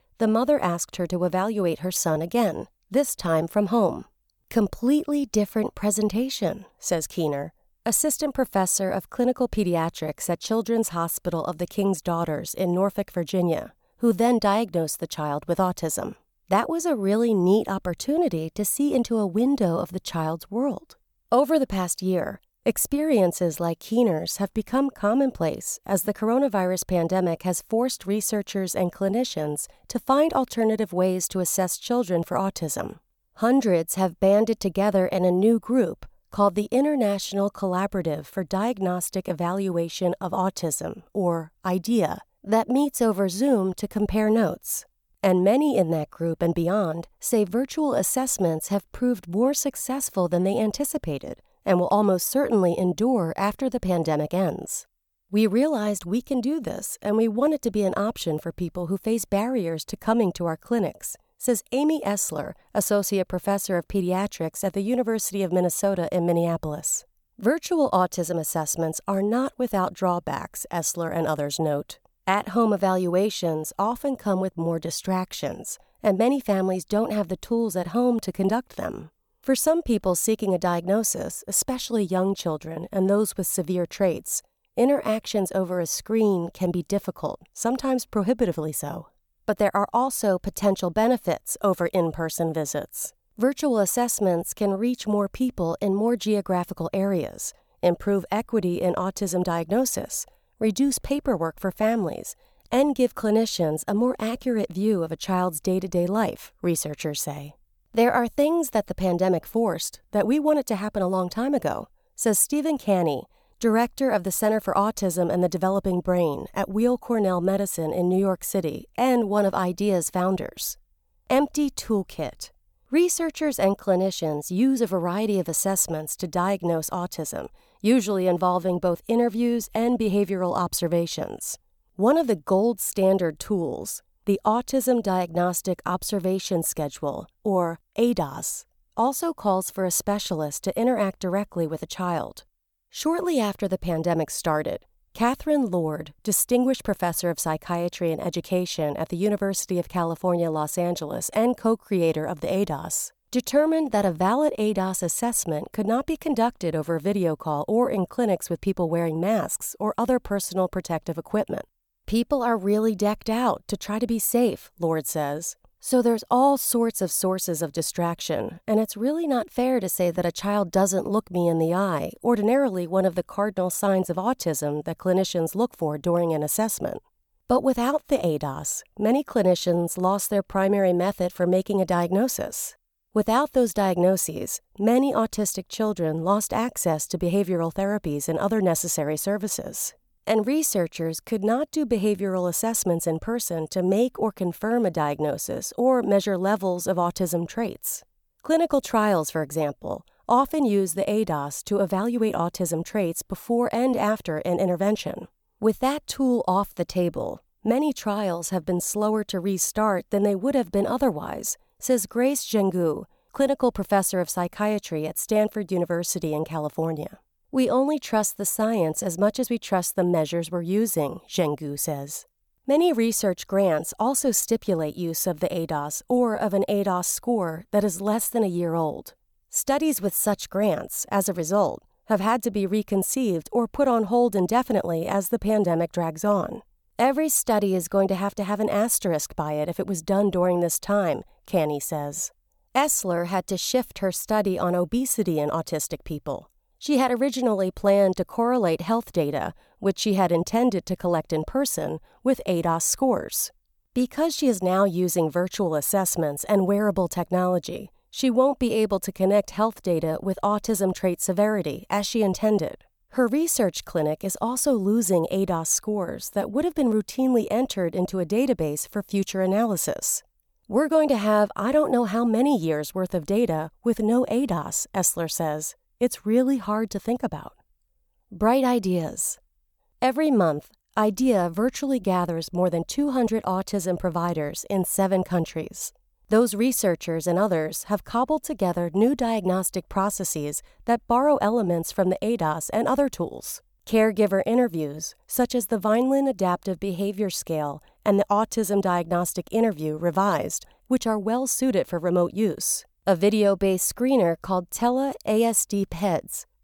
the mother asked her to evaluate her son again, this time from home. Completely different presentation, says Keener, assistant professor of clinical pediatrics at Children's Hospital of the King's Daughters in Norfolk, Virginia, who then diagnosed the child with autism. That was a really neat opportunity to see into a window of the child's world. Over the past year, experiences like Keener's have become commonplace as the coronavirus pandemic has forced researchers and clinicians to find alternative ways to assess children for autism. Hundreds have banded together in a new group called the International Collaborative for Diagnostic Evaluation of Autism, or IDEA, that meets over Zoom to compare notes. And many in that group and beyond say virtual assessments have proved more successful than they anticipated and will almost certainly endure after the pandemic ends. We realized we can do this and we want it to be an option for people who face barriers to coming to our clinics, says Amy Essler, associate professor of pediatrics at the University of Minnesota in Minneapolis. Virtual autism assessments are not without drawbacks, Essler and others note. At home evaluations often come with more distractions, and many families don't have the tools at home to conduct them. For some people seeking a diagnosis, especially young children and those with severe traits, interactions over a screen can be difficult, sometimes prohibitively so. But there are also potential benefits over in person visits. Virtual assessments can reach more people in more geographical areas, improve equity in autism diagnosis reduce paperwork for families and give clinicians a more accurate view of a child's day-to-day life researchers say there are things that the pandemic forced that we wanted to happen a long time ago says stephen canny director of the center for autism and the developing brain at weill cornell medicine in new york city and one of idea's founders empty toolkit Researchers and clinicians use a variety of assessments to diagnose autism, usually involving both interviews and behavioral observations. One of the gold standard tools, the Autism Diagnostic Observation Schedule, or ADOS, also calls for a specialist to interact directly with a child. Shortly after the pandemic started, Katherine Lord, distinguished professor of psychiatry and education at the University of California, Los Angeles, and co creator of the ADOS, determined that a valid ADOS assessment could not be conducted over a video call or in clinics with people wearing masks or other personal protective equipment. People are really decked out to try to be safe, Lord says. So, there's all sorts of sources of distraction, and it's really not fair to say that a child doesn't look me in the eye, ordinarily one of the cardinal signs of autism that clinicians look for during an assessment. But without the ADOS, many clinicians lost their primary method for making a diagnosis. Without those diagnoses, many autistic children lost access to behavioral therapies and other necessary services. And researchers could not do behavioral assessments in person to make or confirm a diagnosis or measure levels of autism traits. Clinical trials, for example, often use the ADOS to evaluate autism traits before and after an intervention. With that tool off the table, many trials have been slower to restart than they would have been otherwise, says Grace Zhengu, clinical professor of psychiatry at Stanford University in California. We only trust the science as much as we trust the measures we're using, Zhenggu says. Many research grants also stipulate use of the ADOS or of an ADOS score that is less than a year old. Studies with such grants, as a result, have had to be reconceived or put on hold indefinitely as the pandemic drags on. Every study is going to have to have an asterisk by it if it was done during this time, Canny says. Esler had to shift her study on obesity in autistic people. She had originally planned to correlate health data, which she had intended to collect in person, with ADOS scores. Because she is now using virtual assessments and wearable technology, she won't be able to connect health data with autism trait severity as she intended. Her research clinic is also losing ADOS scores that would have been routinely entered into a database for future analysis. We're going to have I don't know how many years' worth of data with no ADOS, Esler says. It's really hard to think about. Bright Ideas Every month, IDEA virtually gathers more than 200 autism providers in seven countries. Those researchers and others have cobbled together new diagnostic processes that borrow elements from the ADOS and other tools. Caregiver interviews, such as the Vinelin Adaptive Behavior Scale and the Autism Diagnostic Interview Revised, which are well suited for remote use a video-based screener called Tela ASD Peds,